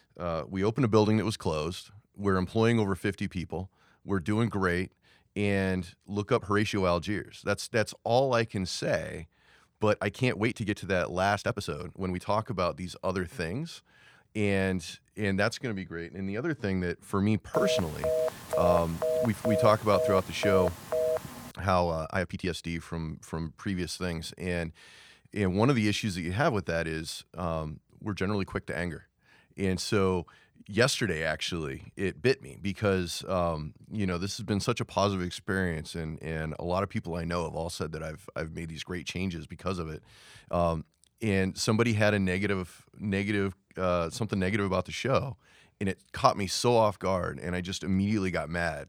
we opened a building that was closed. We're employing over 50 people. We're doing great. And look up Horatio Algiers. That's that's all I can say, but I can't wait to get to that last episode when we talk about these other things, and and that's going to be great. And the other thing that, for me personally, um, we we talk about throughout the show how uh, I have PTSD from from previous things, and and one of the issues that you have with that is um, we're generally quick to anger, and so. Yesterday, actually, it bit me because um, you know this has been such a positive experience, and, and a lot of people I know have all said that I've I've made these great changes because of it. Um, and somebody had a negative negative uh, something negative about the show, and it caught me so off guard, and I just immediately got mad.